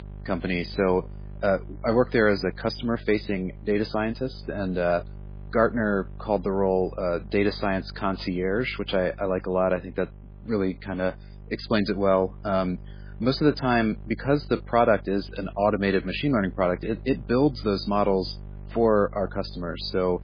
company. So, uh, I work there as a customer facing data scientist, and uh, Gartner called the role uh, data science concierge, which I, I like a lot. I think that really kind of explains it well. Um, most of the time, because the product is an automated machine learning product, it, it builds those models for our customers. So uh,